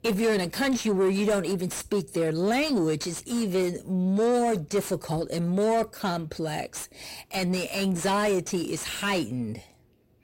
if you're in a country where you don't even speak their language it's even more difficult and more complex and the anxiety is heightened